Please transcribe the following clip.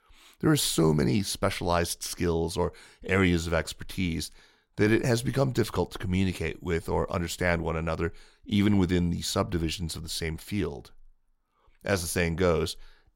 There are so many specialized skills or areas of expertise that it has become difficult to communicate with or understand one another even within the subdivisions of the same field. As the saying goes,